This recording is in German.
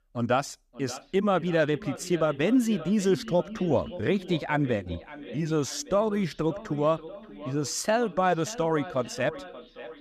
Und das ist immer wieder replizierbar, wenn sie diese Struktur richtig anwenden, diese Storystruktur dieses Sell by the Story Konzept,